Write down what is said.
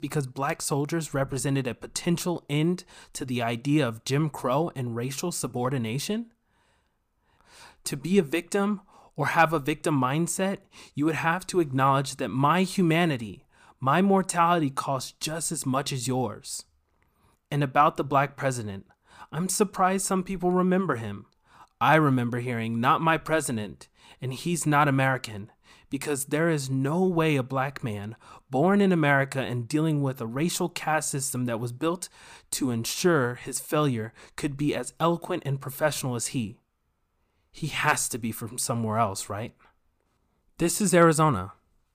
black soldiers represented a potential end to the idea of Jim Crow and racial subordination? To be a victim or have a victim mindset, you would have to acknowledge that my humanity, my mortality costs just as much as yours. And about the black president, I'm surprised some people remember him. I remember hearing, not my president, and he's not American, because there is no way a black man born in America and dealing with a racial caste system that was built to ensure his failure could be as eloquent and professional as he. He has to be from somewhere else, right? This is Arizona.